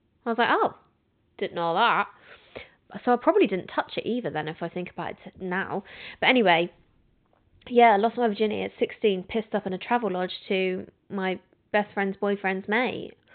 I was like, oh. Didn't know that, so I probably didn't touch it either. Then, if I think about it now, but anyway, yeah, I lost my virginity at sixteen, pissed up in a travel lodge to my best friend's boyfriend's mate.